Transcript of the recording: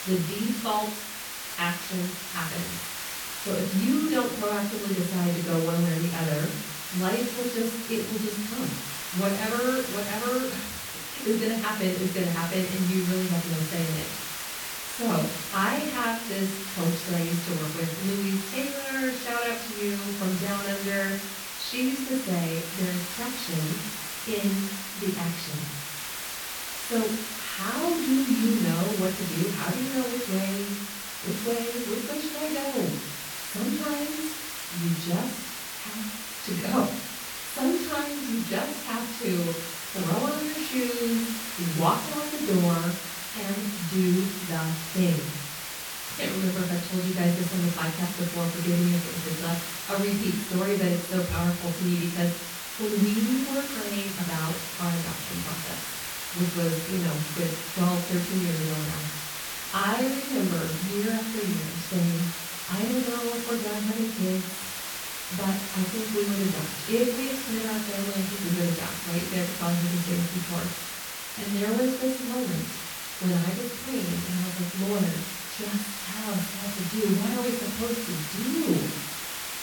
the default action happens. So, if you don't proactively decide to go one way or the other, life will just, it will just come. Whatever, whatever is going to happen is going to happen, and you really have no say in it. So, I have this coach that I used to work with, Louise Taylor. Shout out to you from Down Under. She used to say, There is traction in the action. So, how do you know what to do? How do you know which way, which way, which way should I go? Sometimes you just have to go. Sometimes you just have to throw on your shoes, walk out the door, and do the thing. I can't remember if I've told you guys this on the podcast before. Forgive me if, if it's a, a repeat story, but it's so powerful to me because when we were praying about our adoption process, which was, you know, good 12, 13 years ago now, I remember year after year saying, I don't know if we're done having kids, but I think we would adopt. If we expand our family, I think we would adopt, right? You guys have probably heard me say this before. And there was this moment when I was praying and I was like, Lord, just tell us what to do. What are we supposed to do?